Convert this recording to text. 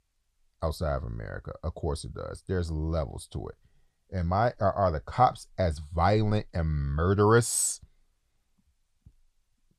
outside of america of course it does there's levels to it and my are the cops as violent and murderous